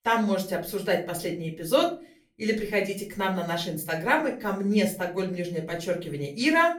Там можете обсуждать последний эпизод. Или приходите к нам на наши инстаграмы. Ко мне, Стокгольм, нижнее подчеркивание Ира.